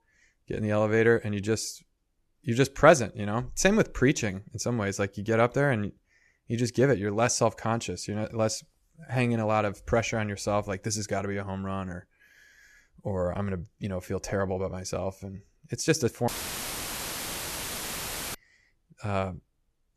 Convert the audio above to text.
Get in the elevator, and you just you're just present, you know. Same with preaching in some ways, like you get up there and you just give it, you're less self conscious, you're not less hanging a lot of pressure on yourself, like this has got to be a home run, or or I'm gonna, you know, feel terrible about myself. And it's just a form